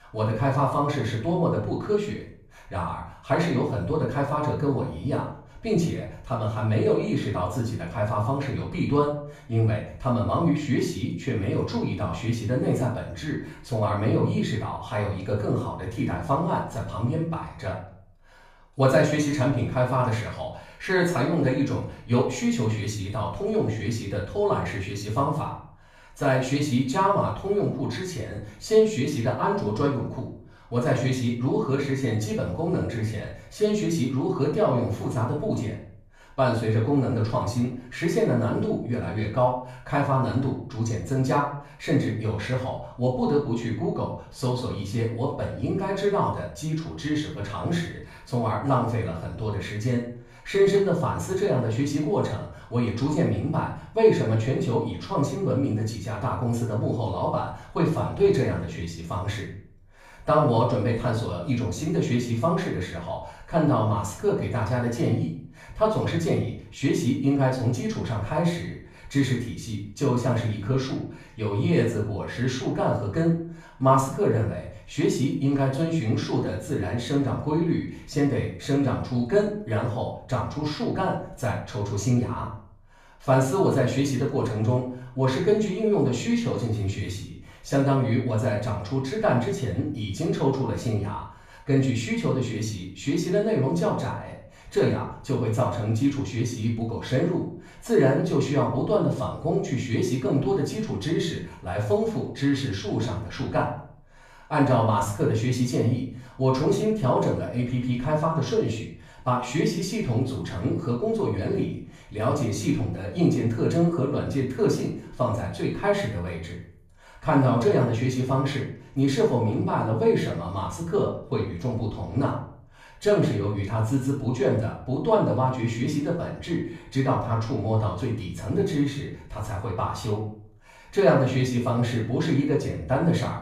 我的开发方式是多么的不科学。然而，还是有很多的开发者跟我一样，并且他们还没有意识到自己的开发方式有弊端，因为他们忙于学习，却没有注意到学习的内在本质，从而没有意识到还有一个更好的替代方案在旁边摆着。我在学习产品开发的时候，是采用的一种由需求学习到通用学习的偷懒式学习方法。在学习 Java 通用库之前，先学习的安卓专用库；我在学习如何实现基本功能之前，先学习如何调用复杂的部件。伴随着功能的创新，实现的难度越来越高，开发难度逐渐增加，甚至有时候我不得不去 Google 搜索一些我本应该知道的基础知识和常识，从而浪费了很多的时间。深深的反思这样的学习过程，我也逐渐明白为什么全球以创新闻名的几家大公司的幕后老板会反对这样的学习方式。当我准备探索一种新的学习方式的时候，看到马斯克给大家的建议，他总是建议学习应该从基础上开始。知识体系就像是一棵树，有叶子、果实、树干和根。马斯克认为，学习应该遵循树的自然生长规律，先得生长出根，然后长出树干，再抽出新芽。反思我在学习的过程中，我是根据应用的需求进行学习，相当于我在长出枝干之前已经抽出了新芽。根据需求的学习，学习的内容较窄，这样就会造成基础学习不够深入，自然就需要不断的返工去学习更多的基础知识，来丰富知识树上的树干。按照马斯克的学习建议，我重新调整了 A.P.P 开发的顺序，把学习系统组成和工作原理、了解系统的硬件特征和软件特性放在最开始的位置。看到这样的学习方式，你是否明白了为什么马斯克会与众不同呢？正是由于他孜孜不倦的不断地挖掘学习的本质，直到他触摸到最底层的知识，他才会罢休。这样的学习方式不是一个简单的事儿